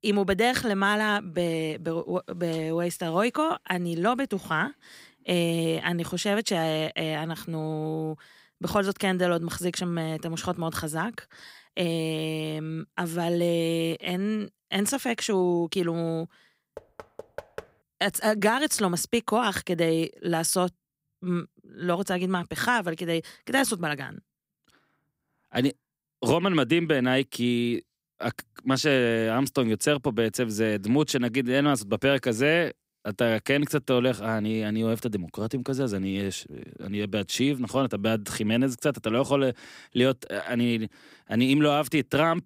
אם הוא בדרך למעלה בווייסטר רויקו, אני לא בטוחה. אני חושבת שאנחנו בכל זאת קנדל עוד מחזיק שם את המושכות מאוד חזק אבל אין, אין ספק שהוא כאילו גר אצלו מספיק כוח כדי לעשות לא רוצה להגיד מהפכה אבל כדי כדי לעשות בלאגן. אני רומן מדהים בעיניי כי מה שאמסטון יוצר פה בעצם זה דמות שנגיד אין מה לעשות בפרק הזה. אתה רק כן קצת הולך, אה, אני, אני אוהב את הדמוקרטים כזה, אז אני ש... אהיה בעד שיב, נכון? אתה בעד חימנז קצת, אתה לא יכול להיות, אני, אני אם לא אהבתי את טראמפ,